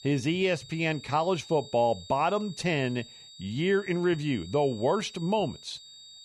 his ESPN college football bottom 10 year in review. The worst moments.